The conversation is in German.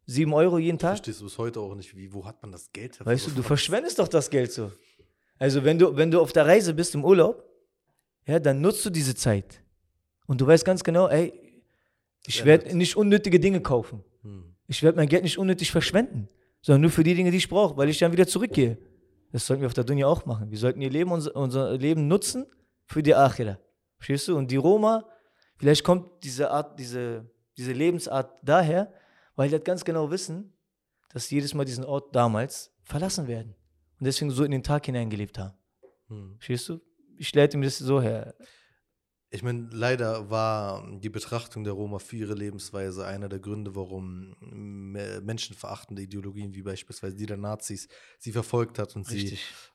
sieben Euro jeden du Tag. Verstehst du es heute auch nicht? Wie, wo hat man das Geld? Hat weißt du, so du verschwendest das. doch das Geld so. Also wenn du, wenn du auf der Reise bist im Urlaub, ja, dann nutzt du diese Zeit und du weißt ganz genau, ey, ich ja, werde nicht unnötige Dinge kaufen, hm. ich werde mein Geld nicht unnötig verschwenden, sondern nur für die Dinge, die ich brauche, weil ich dann wieder zurückgehe. Das sollten wir auf der Dunja auch machen. Wir sollten ihr Leben unser Leben nutzen für die Achira. du? Und die Roma, vielleicht kommt diese Art diese, diese Lebensart daher, weil sie hat ganz genau wissen, dass sie jedes Mal diesen Ort damals verlassen werden und deswegen so in den Tag hineingelebt haben. Verstehst du? Ich leite mir das so her. Ich meine, leider war die Betrachtung der Roma für ihre Lebensweise einer der Gründe, warum menschenverachtende Ideologien wie beispielsweise die der Nazis sie verfolgt hat und Richtig.